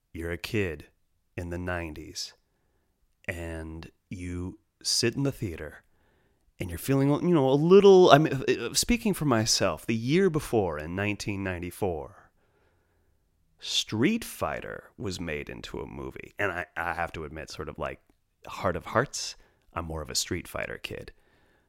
you're a kid in the 90s, and you. Sit in the theater and you're feeling, you know, a little. I mean, speaking for myself, the year before in 1994, Street Fighter was made into a movie. And I, I have to admit, sort of like Heart of Hearts, I'm more of a Street Fighter kid.